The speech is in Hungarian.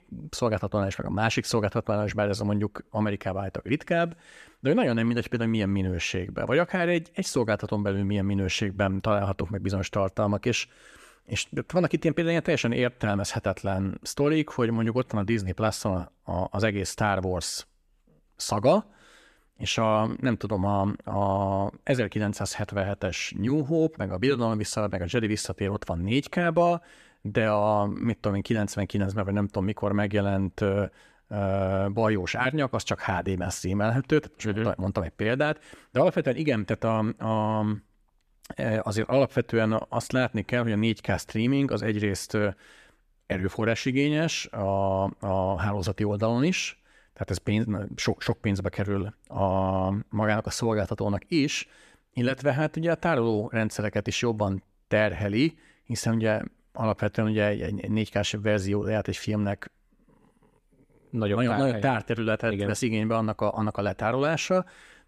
szolgáltatónál és meg a másik szolgáltatónál, is, bár ez a mondjuk Amerikában váltak ritkább, de nagyon nem mindegy például milyen minőségben, vagy akár egy, egy szolgáltatón belül milyen minőségben találhatók meg bizonyos tartalmak, és és vannak itt ilyen például ilyen teljesen értelmezhetetlen sztorik, hogy mondjuk ott van a Disney plus on az egész Star Wars szaga, és a, nem tudom, a, a 1977-es New Hope, meg a Birodalom visszatér, meg a Jedi visszatér ott van 4 de a, mit tudom 99-ben, vagy nem tudom mikor megjelent uh, Baljós árnyak, az csak HD-ben szímelhető, mondtam egy példát, de alapvetően igen, tehát a, a azért alapvetően azt látni kell, hogy a 4K streaming az egyrészt erőforrásigényes a, a hálózati oldalon is, tehát ez pénz, so, sok pénzbe kerül a magának a szolgáltatónak is, illetve hát ugye a tároló rendszereket is jobban terheli, hiszen ugye alapvetően ugye egy, egy 4 k verzió lehet egy filmnek nagyobb nagyon, nagyon, tárt tárterületet vesz igénybe annak a, annak a letárolása.